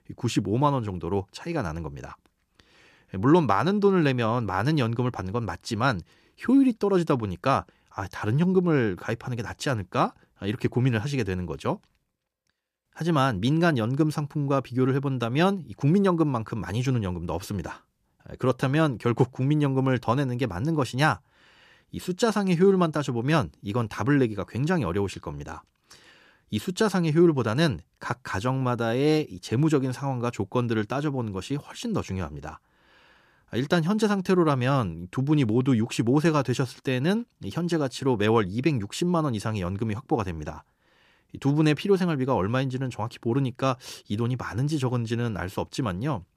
95만원 정도로 차이가 나는 겁니다. 물론 많은 돈을 내면 많은 연금을 받는 건 맞지만 효율이 떨어지다 보니까 다른 연금을 가입하는 게 낫지 않을까 이렇게 고민을 하시게 되는 거죠. 하지만 민간연금상품과 비교를 해본다면 국민연금만큼 많이 주는 연금도 없습니다. 그렇다면 결국 국민연금을 더 내는 게 맞는 것이냐 이 숫자상의 효율만 따져 보면 이건 답을 내기가 굉장히 어려우실 겁니다. 이 숫자상의 효율보다는 각 가정마다의 재무적인 상황과 조건들을 따져 보는 것이 훨씬 더 중요합니다. 일단 현재 상태로라면 두 분이 모두 65세가 되셨을 때는 현재 가치로 매월 260만 원 이상의 연금이 확보가 됩니다. 두 분의 필요 생활비가 얼마인지는 정확히 모르니까 이 돈이 많은지 적은지는 알수 없지만요.